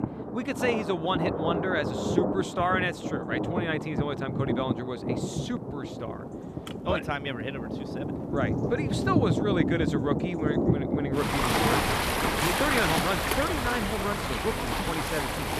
we could say he's a one-hit wonder as a superstar, and that's true, right? 2019 is the only time Cody Bellinger was a superstar. But, only time he ever hit over 270. Right. But he still was really good as a rookie, winning, winning rookie of the year. He had 39 home runs. 39 home runs as a rookie in 2017.